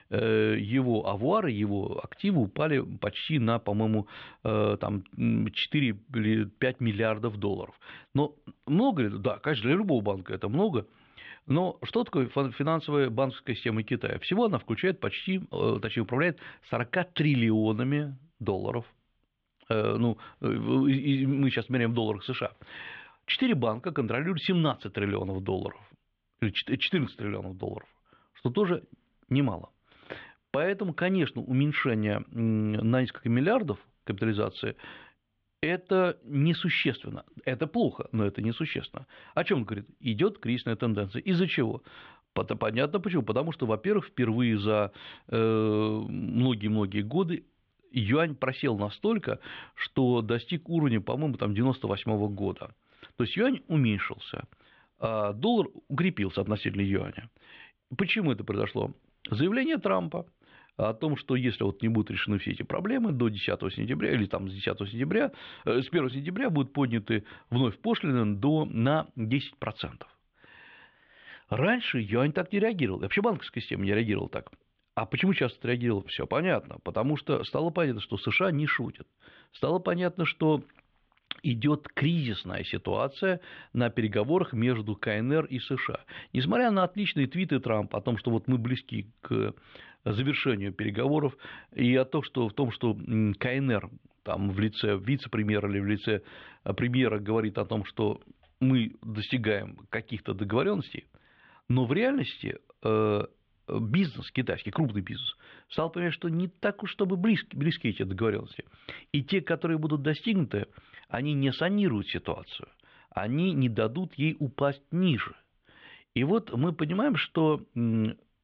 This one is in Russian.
его авуары, его активы упали почти на, по-моему, там 4 или 5 миллиардов долларов. Но много ли? Да, конечно, для любого банка это много. Но что такое финансовая банковская система Китая? Всего она включает почти, точнее, управляет 40 триллионами долларов ну, мы сейчас меряем в долларах США. Четыре банка контролируют 17 триллионов долларов, или 14 триллионов долларов, что тоже немало. Поэтому, конечно, уменьшение на несколько миллиардов капитализации это несущественно. Это плохо, но это несущественно. О чем он говорит? Идет кризисная тенденция. Из-за чего? Понятно почему. Потому что, во-первых, впервые за многие- многие годы... Юань просел настолько, что достиг уровня, по-моему, там, 98-го года. То есть юань уменьшился, доллар укрепился относительно юаня. Почему это произошло? Заявление Трампа о том, что если вот не будут решены все эти проблемы до 10 сентября, или там, с 10 сентября, с 1 сентября будут подняты вновь пошлины до на 10%. Раньше юань так не реагировал. И вообще банковская система не реагировала так. А почему сейчас отреагировало? Все понятно. Потому что стало понятно, что США не шутят. Стало понятно, что идет кризисная ситуация на переговорах между КНР и США. Несмотря на отличные твиты Трампа о том, что вот мы близки к завершению переговоров, и о том, что, в том, что КНР там, в лице вице-премьера или в лице премьера говорит о том, что мы достигаем каких-то договоренностей, но в реальности Бизнес китайский, крупный бизнес, стал понимать, что не так уж, чтобы близкие близки эти договоренности. И те, которые будут достигнуты, они не санируют ситуацию, они не дадут ей упасть ниже. И вот мы понимаем, что